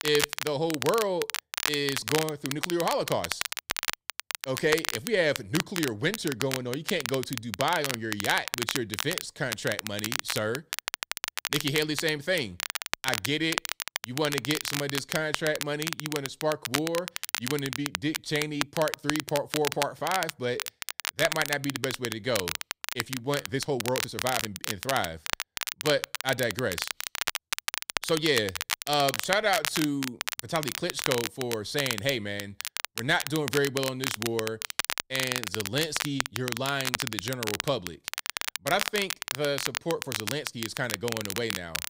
if the whole world is going through nuclear holocaust Okay, if we have nuclear winter going on, you can't go to Dubai on your yacht with your defense contract money, sir. Nikki Haley, same thing. I get it. You want to get some of this contract money. You want to spark war. You want to beat Dick Cheney part three, part four, part five. But that might not be the best way to go if you want this whole world to survive and, and thrive. But I digress. So, yeah, uh, shout out to Vitaly Klitschko for saying, hey, man. We're not doing very well on this war. And Zelensky, you're lying to the general public. But I think the support for Zelensky is kind of going away now.